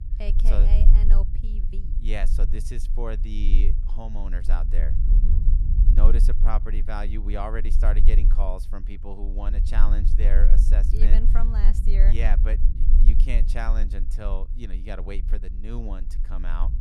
aka so, NOPV. Yeah. So this is for the homeowners out there. Mm hmm notice a property value we already started getting calls from people who want to challenge their assessment even from last year yeah but you can't challenge until you know you got to wait for the new one to come out